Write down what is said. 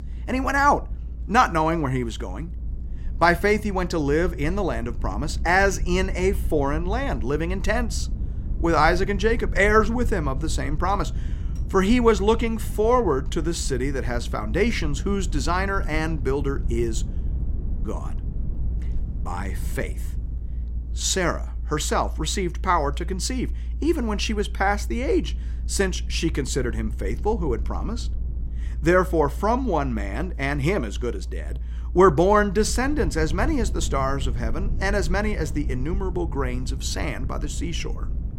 and he went out not knowing where he was going by faith he went to live in the land of promise as in a foreign land living in tents with isaac and jacob heirs with him of the same promise for he was looking forward to the city that has foundations whose designer and builder is God. By faith. Sarah herself received power to conceive, even when she was past the age, since she considered him faithful who had promised. Therefore, from one man, and him as good as dead, were born descendants as many as the stars of heaven, and as many as the innumerable grains of sand by the seashore.